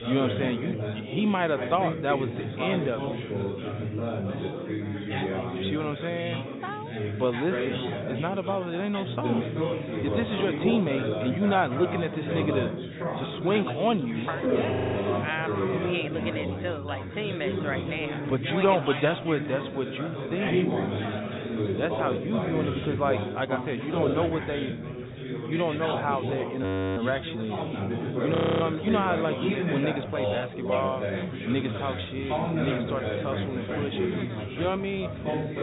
know what I'm saying, you he might have thought that was the end of it. You see what I'm saying? So? But listen, it's not about it ain't no soul. If this is your teammate and you not looking at this nigga to to swing on you. First of all, I'm we ain't looking at each other like teammates right now. You but you don't. But that's me. what that's what you think. Mm-hmm. That's how you viewing it because, like, like I said, you don't know what they, you don't know how their interaction is. You know, I mean? you know how like n- when niggas play basketball, mm-hmm. and niggas talk shit, and niggas start to tussle and push. And, mm-hmm. You know what I mean?